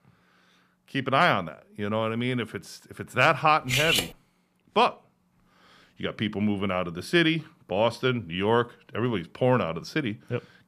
Keep an eye on that. You know what I mean? If it's if it's that hot and heavy. But you got people moving out of the city. Boston, New York, everybody's pouring out of the city. Yep.